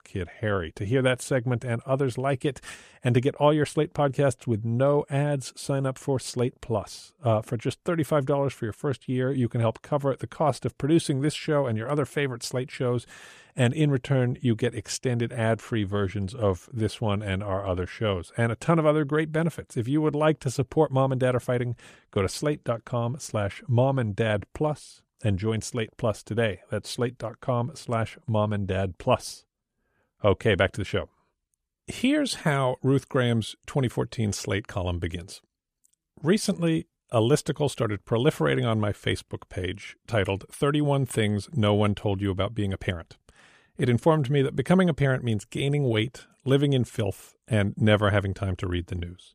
kid, Harry. To hear that segment and others like it, and to get all your Slate podcasts with no ads, sign up for Slate Plus uh, for just thirty-five dollars for your first year. You can help cover at the cost of producing this show and your other favorite Slate shows. And in return, you get extended ad free versions of this one and our other shows and a ton of other great benefits. If you would like to support Mom and Dad are fighting, go to slate.com slash Mom and Dad Plus and join Slate Plus today. That's slate.com slash Mom and Dad Plus. Okay, back to the show. Here's how Ruth Graham's 2014 Slate column begins. Recently, a listicle started proliferating on my Facebook page titled 31 Things No One Told You About Being a Parent. It informed me that becoming a parent means gaining weight, living in filth, and never having time to read the news.